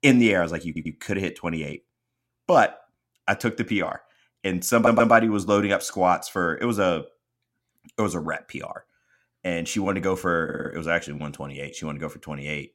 In the air, I was like, you could have hit 28. But, I took the PR, and somebody was loading up squats for it was a it was a rep PR, and she wanted to go for it was actually one twenty eight. She wanted to go for twenty eight,